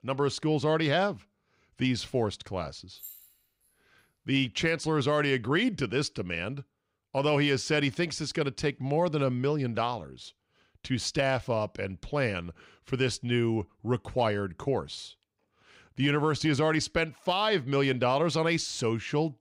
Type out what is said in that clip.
A number of schools already have these forced classes. The chancellor has already agreed to this demand. Although he has said he thinks it's going to take more than a million dollars to staff up and plan for this new required course. The university has already spent five million dollars on a social